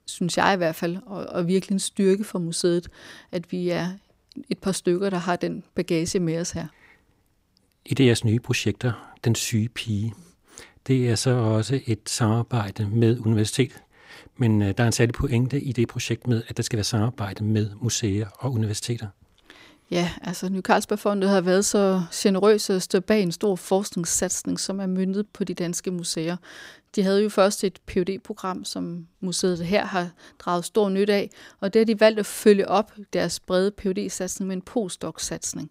synes jeg i hvert fald, og, og virkelig en styrke for museet, at vi er et par stykker, der har den bagage med os her. I det deres nye projekter, Den Syge Pige, det er så også et samarbejde med universitet. Men der er en særlig pointe i det projekt med, at der skal være samarbejde med museer og universiteter. Ja, altså Ny har været så generøs at stå bag en stor forskningssatsning, som er myndet på de danske museer. De havde jo først et phd program som museet her har draget stor nyt af, og det har de valgt at følge op deres brede pud satsning med en postdoc-satsning.